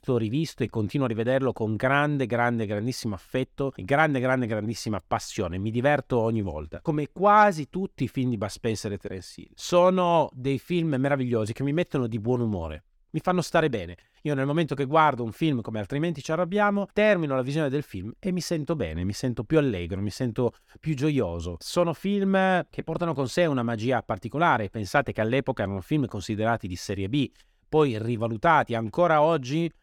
rivisto e continuo a rivederlo con grande, grande, grandissimo affetto e grande, grande, grandissima passione mi diverto ogni volta come quasi tutti i film di Buzz Spencer e Terence sono dei film meravigliosi che mi mettono di buon umore mi fanno stare bene. Io nel momento che guardo un film come Altrimenti ci arrabbiamo, termino la visione del film e mi sento bene, mi sento più allegro, mi sento più gioioso. Sono film che portano con sé una magia particolare, pensate che all'epoca erano film considerati di serie B, poi rivalutati ancora oggi,